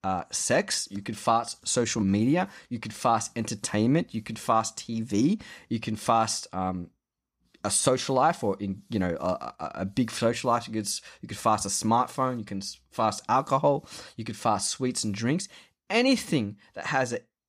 uh, sex. You could fast social media. You could fast entertainment. You could fast TV. You can fast. Um, a social life or in you know a, a, a big social life you could you could fast a smartphone you can fast alcohol you could fast sweets and drinks anything that has a